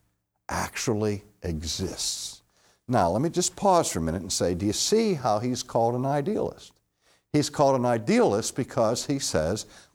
actually exists now let me just pause for a minute and say do you see how he's called an idealist he's called an idealist because he says